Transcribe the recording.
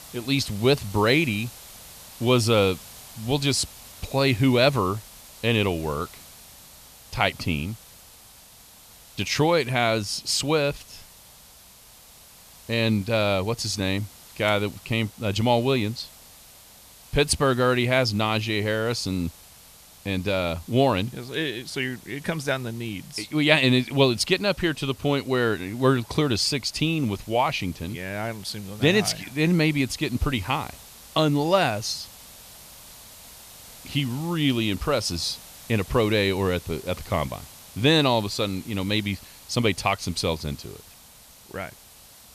at least with Brady, was a we'll just play whoever and it'll work type team. Detroit has Swift and uh, what's his name? Guy that came, uh, Jamal Williams. Pittsburgh already has Najee Harris and. And uh, Warren, it, it, so it comes down the needs, it, well, yeah, and it, well, it's getting up here to the point where we're clear to sixteen with Washington. Yeah, I don't seem to. Then high. it's then maybe it's getting pretty high, unless he really impresses in a pro day or at the at the combine. Then all of a sudden, you know, maybe somebody talks themselves into it, right?